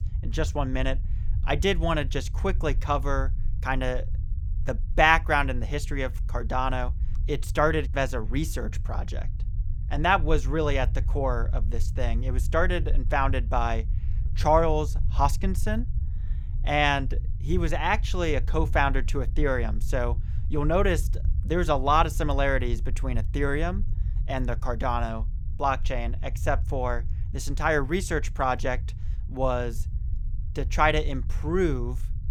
in just one minute. I did want to just quickly cover kind of the background and the history of Cardano. It started as a research project, and that was really at the core of this thing. It was started and founded by Charles Hoskinson. And he was actually a co founder to Ethereum. So you'll notice there's a lot of similarities between Ethereum and the Cardano blockchain, except for this entire research project was to try to improve